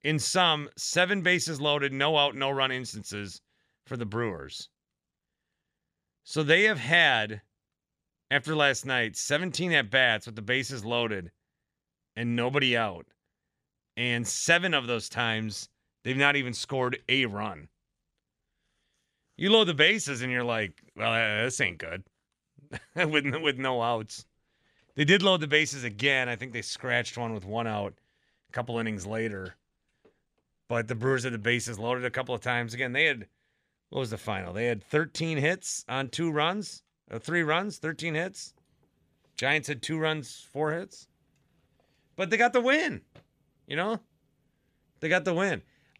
In sum, seven bases loaded, no out, no run instances for the Brewers. So they have had, after last night, 17 at bats with the bases loaded and nobody out. And seven of those times, they've not even scored a run. You load the bases, and you're like, "Well, uh, this ain't good." with with no outs, they did load the bases again. I think they scratched one with one out. A couple innings later, but the Brewers had the bases loaded a couple of times again. They had what was the final? They had 13 hits on two runs, or three runs, 13 hits. Giants had two runs, four hits, but they got the win. You know, they got the win.